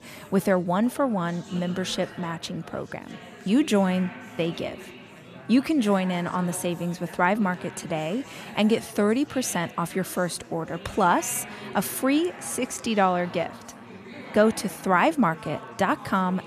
with their one-for-one membership matching program you join they give you can join in on the savings with thrive market today and get 30% off your first order plus a free $60 gift go to thrivemarket.com